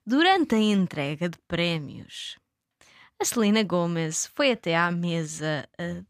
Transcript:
Durante a entrega de prémios, a Selena Gomez foi até à mesa